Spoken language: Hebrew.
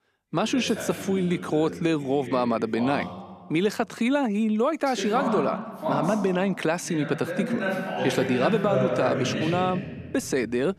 משהו שצפוי לקרות לרוב מעמד הביניים. מלכתחילה היא לא הייתה עשירה גדולה, מעמד ביניים קלאסי מפתח תקווה. יש לה דירה בבעלותה, בשכונה בסדר,